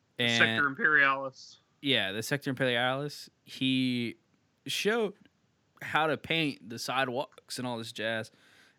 And, Sector Imperialis. Yeah, the Sector Imperialis. He show how to paint the sidewalks and all this jazz